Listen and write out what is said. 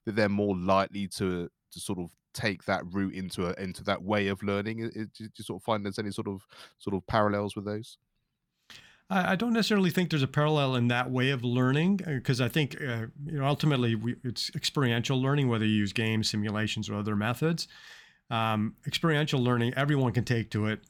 that they're more likely to to sort of take that route into a, into that way of learning. Do you sort of find there's any sort of sort of parallels with those? I don't necessarily think there's a parallel in that way of learning because I think uh, you know ultimately we, it's experiential learning, whether you use games, simulations, or other methods. Um, experiential learning everyone can take to it